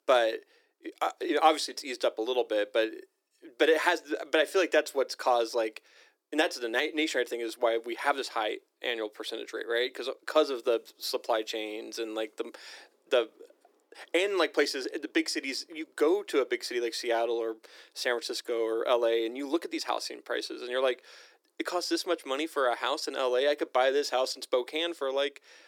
but uh, you know, obviously it's eased up a little bit. But but it has. But I feel like that's what's caused like, and that's the nationwide thing is why we have this high annual percentage rate, right? Because of the supply chains and like the the and like places the big cities you go to a big city like seattle or san francisco or la and you look at these housing prices and you're like it costs this much money for a house in la i could buy this house in spokane for like I